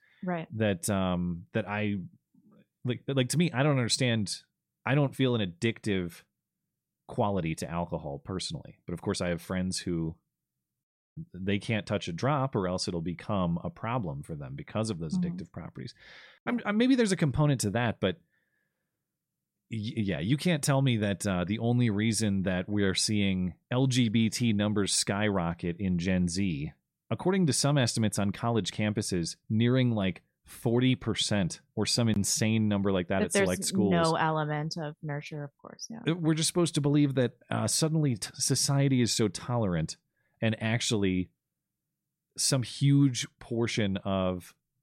right that um that i like like to me i don't understand i don't feel an addictive quality to alcohol personally but of course i have friends who they can't touch a drop or else it'll become a problem for them because of those mm-hmm. addictive properties I'm, I'm, maybe there's a component to that but yeah, you can't tell me that uh, the only reason that we are seeing LGBT numbers skyrocket in Gen Z, according to some estimates on college campuses, nearing like forty percent or some insane number like that but at there's select schools. No element of nurture, of course. Yeah, we're just supposed to believe that uh, suddenly t- society is so tolerant and actually some huge portion of.